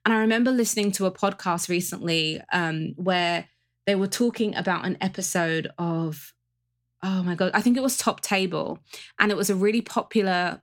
and i remember listening to a podcast recently um, where they were talking about an episode of oh my god i think it was top table and it was a really popular